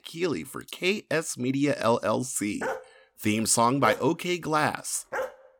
Keeley for KS Media LLC. Theme song by OK Glass.